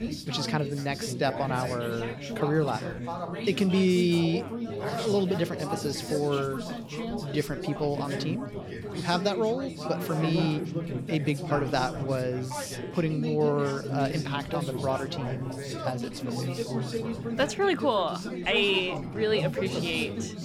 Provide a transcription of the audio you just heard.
which is kind of the next step on our career ladder. It can be a little bit different emphasis for different people on the team who have that role, but for me, a big part of that was putting more uh, impact on the broader team as its focus. That's really cool. I really appreciate